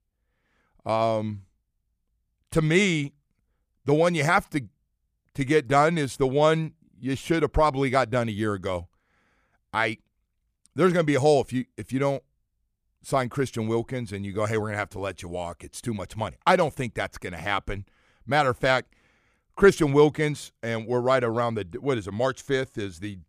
um to me the one you have to to get done is the one you should have probably got done a year ago. I there's going to be a hole if you if you don't sign Christian Wilkins and you go hey we're going to have to let you walk it's too much money. I don't think that's going to happen. Matter of fact, Christian Wilkins and we're right around the what is it? March 5th is the